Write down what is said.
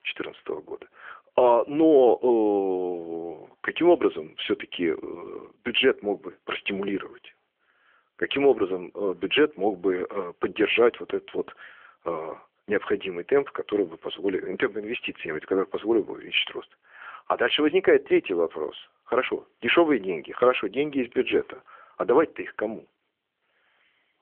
года. Но каким образом все-таки бюджет мог бы простимулировать? Каким образом бюджет мог бы поддержать вот этот вот необходимый темп, который бы позволил, темп инвестиций, который бы позволил бы увеличить рост? А дальше возникает третий вопрос. Хорошо, дешевые деньги, хорошо, деньги из бюджета. А давать-то их кому?